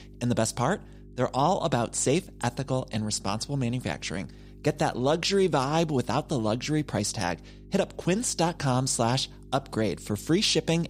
And the best part? They're all about safe, ethical, and responsible manufacturing. Get that luxury vibe without the luxury price tag. Hit up quince.com slash upgrade for free shipping